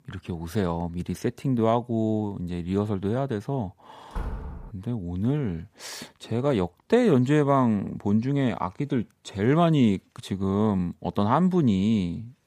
이렇게 오세요 미리 세팅도 하고 이제 리허설도 해야 돼서 근데 오늘 제가 역대 연주회 방본 중에 악기들 제일 많이 지금 어떤 한 분이